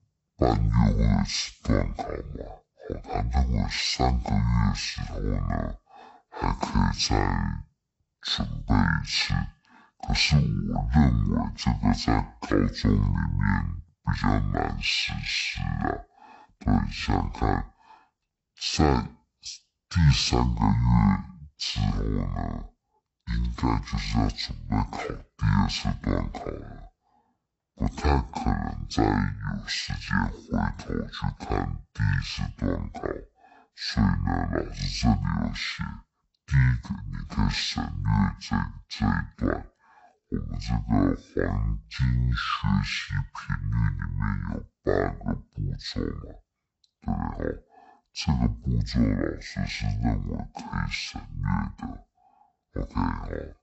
半月会有一次断考嘛，好、哦，他认为三个月的时候呢，还可以再准备一次。可是我认为这个在高中里面比较难实施啊。对，想想看，在第三个月之后呢？应该就是要准备考第二次断考了，不太可能再有时间回头去看第一次断考，所以呢，老师这里有写第一个，你可以省略这这一段。我们这个黄金学习频率里面有八个步骤嘛，对不对哈、哦？这个步骤老师是认为可以省略的。OK 哈